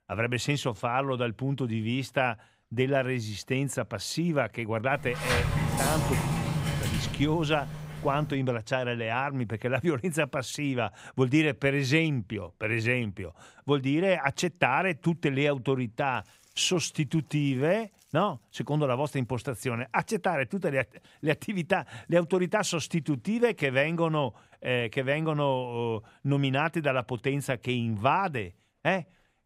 Avrebbe senso farlo dal punto di vista della resistenza passiva. Che guardate, è tanto rischiosa quanto imbracciare le armi perché la violenza passiva vuol dire, per esempio, per esempio vuol dire accettare tutte le autorità sostitutive, no? secondo la vostra impostazione, accettare tutte le attività le autorità sostitutive che vengono, eh, che vengono nominate dalla potenza che invade. Eh?